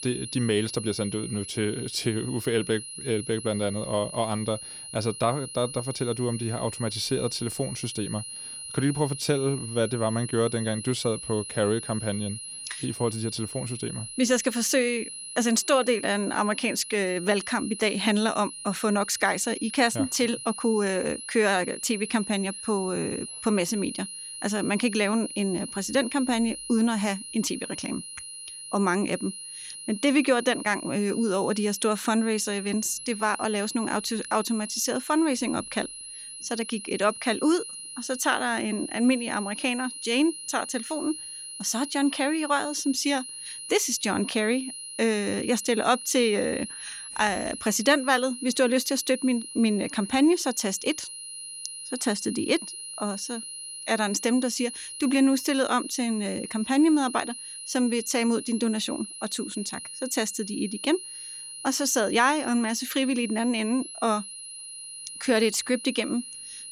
det, de mails, der bliver sendt ud nu til, til Uffe Elbæk, Elbæk blandt andet, og, og andre, altså der, der, der fortæller du om de her automatiserede telefonsystemer. Kan du lige prøve at fortælle, hvad det var, man gjorde dengang du sad på Carrie-kampagnen i forhold til de her telefonsystemer? Hvis jeg skal forsøge... Altså en stor del af en amerikansk øh, valgkamp i dag handler om at få nok skejser i kassen ja. til at kunne øh, køre tv-kampagner på, øh, på massemedier. Altså, man kan ikke lave en præsidentkampagne uden at have en tv-reklame. Og mange af dem. Men det, vi gjorde dengang, øh, ud over de her store fundraiser-events, det var at lave sådan nogle auto- automatiserede fundraising-opkald. Så der gik et opkald ud, og så tager der en almindelig amerikaner, Jane, tager telefonen, og så er John Kerry i røret, som siger, This is John Kerry. Øh, jeg stiller op til øh, øh, præsidentvalget. Hvis du har lyst til at støtte min, min kampagne, så tast 1. Så tastede de et og så er der en stemme, der siger, du bliver nu stillet om til en øh, kampagnemedarbejder, som vil tage imod din donation, og tusind tak. Så tastede de et igen, og så sad jeg og en masse frivillige i den anden ende og kørte et script igennem